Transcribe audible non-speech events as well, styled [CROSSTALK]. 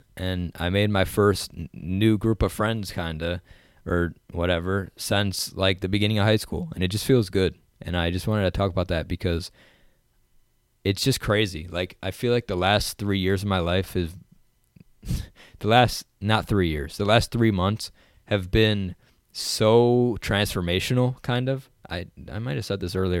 And I made my first new group of friends, kind of, or whatever, since like the beginning of high school. And it just feels good. And I just wanted to talk about that because it's just crazy. Like, I feel like the last three years of my life is [LAUGHS] the last, not three years, the last three months have been so transformational, kind of. I, I might have said this